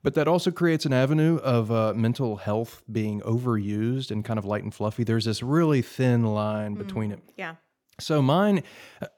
But that also creates an avenue of uh, mental health being overused and kind of light and fluffy. There's this really thin line mm-hmm. between it. Yeah. So mine,